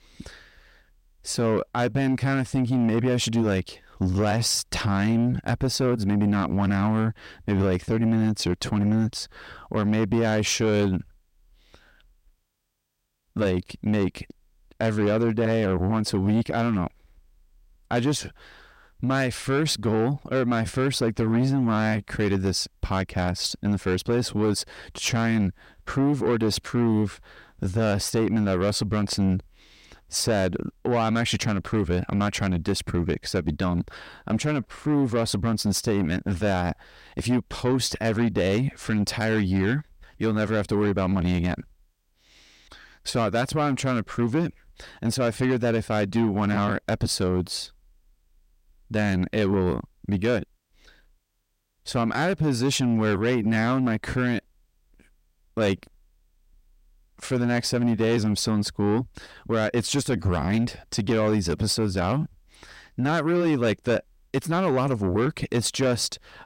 So I've been kind of thinking maybe I should do like Less time episodes, maybe not one hour, maybe like 30 minutes or 20 minutes. Or maybe I should like make every other day or once a week. I don't know. I just, my first goal or my first, like the reason why I created this podcast in the first place was to try and prove or disprove the statement that Russell Brunson. Said, well, I'm actually trying to prove it. I'm not trying to disprove it because that'd be dumb. I'm trying to prove Russell Brunson's statement that if you post every day for an entire year, you'll never have to worry about money again. So that's why I'm trying to prove it. And so I figured that if I do one hour episodes, then it will be good. So I'm at a position where right now, in my current like, for the next seventy days, I'm still in school where it's just a grind to get all these episodes out. not really like the it's not a lot of work. it's just